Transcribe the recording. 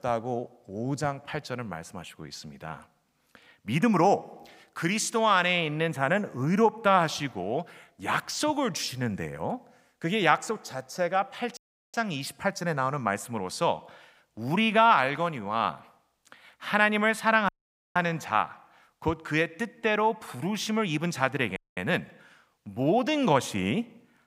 5장 8절을 말씀하시고 있습니다. 믿음으로 그리스도 안에 있는 자는 의롭다 하시고 약속을 주시는데요. 그게 약속 자체가 8장 28절에 나오는 말씀으로서 우리가 알거니와 하나님을 사랑하는 자, 곧 그의 뜻대로 부르심을 입은 자들에게는 모든 것이